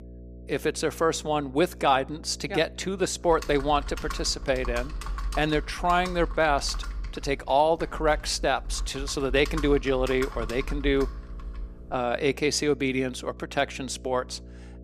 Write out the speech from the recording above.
if it's their first one with guidance to yeah. get to the sport they want to participate in, and they're trying their best to take all the correct steps to so that they can do agility or they can do. Uh, AKC obedience or protection sports.